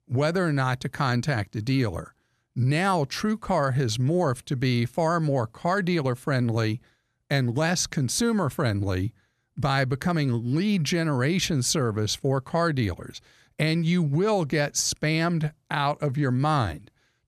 whether or not to contact a dealer. Now TrueCar has morphed to be far more car dealer friendly and less consumer friendly by becoming lead generation service for car dealers. And you will get spammed out of your mind.